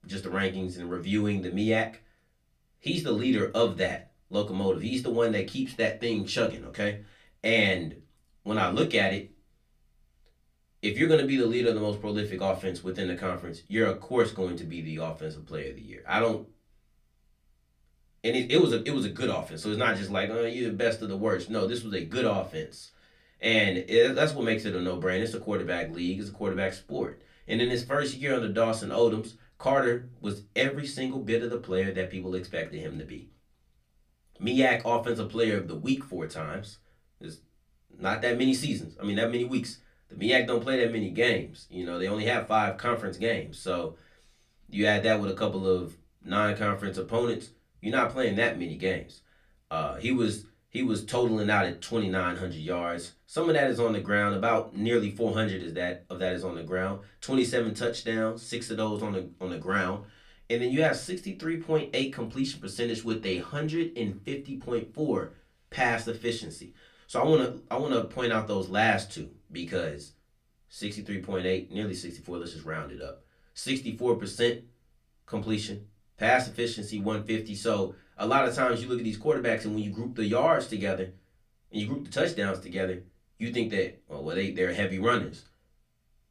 just the rankings and reviewing the MIAC. He's the leader of that locomotive. He's the one that keeps that thing chugging, okay? And when I look at it, if you're gonna be the leader of the most prolific offense within the conference, you're of course going to be the offensive player of the year. I don't. And it, it, was, a, it was a good offense. So it's not just like, oh, you're the best of the worst. No, this was a good offense. And it, that's what makes it a no-brainer. It's a quarterback league, it's a quarterback sport. And in his first year on the Dawson Odoms, Carter was every single bit of the player that people expected him to be. Miak, offensive player of the week four times. There's not that many seasons. I mean, that many weeks. The Miak don't play that many games. You know, they only have five conference games. So you add that with a couple of non-conference opponents, you're not playing that many games. Uh, he was he was totaling out at 2900 yards. Some of that is on the ground, about nearly 400 is that of that is on the ground. 27 touchdowns, 6 of those on the on the ground. And then you have 63.8 completion percentage with a 150.4 pass efficiency. So I want to I want to point out those last two because 63.8, nearly 64 let's just round it up. 64% completion, pass efficiency 150. So a lot of times you look at these quarterbacks, and when you group the yards together and you group the touchdowns together, you think that, well, they, they're heavy runners.